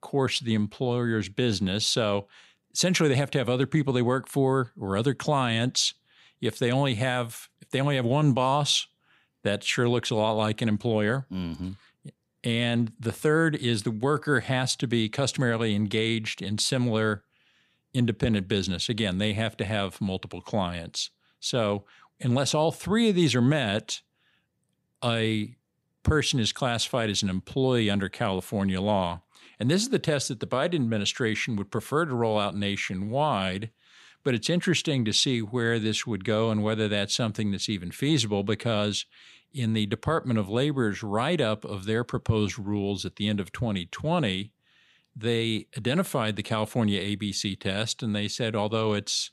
course of the employer's business. So essentially they have to have other people they work for or other clients. If they only have if they only have one boss, that sure looks a lot like an employer. Mm-hmm. And the third is the worker has to be customarily engaged in similar independent business. Again, they have to have multiple clients. So, unless all three of these are met, a person is classified as an employee under California law. And this is the test that the Biden administration would prefer to roll out nationwide but it's interesting to see where this would go and whether that's something that's even feasible because in the department of labor's write up of their proposed rules at the end of 2020 they identified the California ABC test and they said although it's